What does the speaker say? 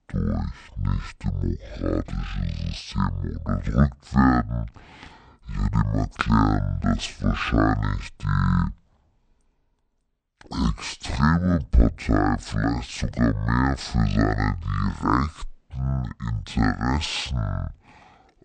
durch nicht-demokratische Systeme unterdrückt werden. Ich würde ihm erklären, dass wahrscheinlich die extreme Partei vielleicht sogar mehr für seine direkten Interessen